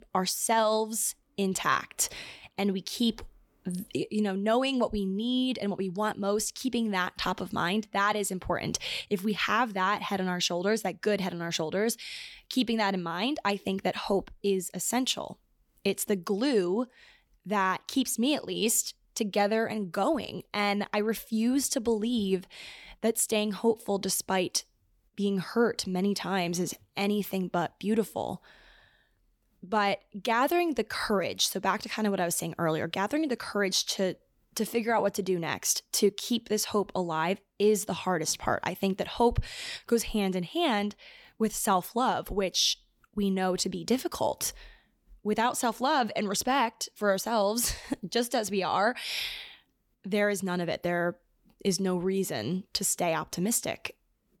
ourselves intact and we keep you know knowing what we need and what we want most, keeping that top of mind, that is important. If we have that head on our shoulders, that good head on our shoulders, keeping that in mind, I think that hope is essential it's the glue that keeps me at least together and going and i refuse to believe that staying hopeful despite being hurt many times is anything but beautiful but gathering the courage so back to kind of what i was saying earlier gathering the courage to to figure out what to do next to keep this hope alive is the hardest part i think that hope goes hand in hand with self-love which we know to be difficult without self-love and respect for ourselves just as we are there is none of it there is no reason to stay optimistic